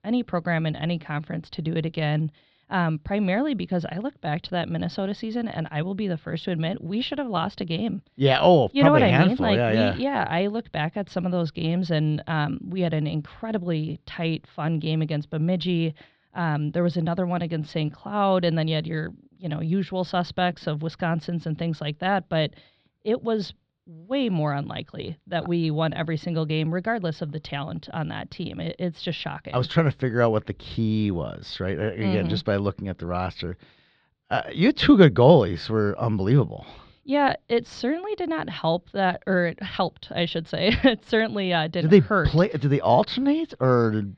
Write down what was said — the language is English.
any program in any conference to do it again, um, primarily because I look back to that Minnesota season, and I will be the first to admit we should have lost a game. Yeah, oh, you probably know what handful. I mean? like, yeah, yeah. yeah, I look back at some of those games, and um, we had an incredibly tight, fun game against Bemidji. Um, there was another one against St. Cloud, and then you had your you know usual suspects of Wisconsin's and things like that, but. It was way more unlikely that we won every single game, regardless of the talent on that team. It, it's just shocking. I was trying to figure out what the key was, right? Again, mm-hmm. just by looking at the roster. Uh, you two good goalies were unbelievable. Yeah, it certainly did not help that, or it helped, I should say. It certainly uh, didn't did they hurt. Play, did they alternate or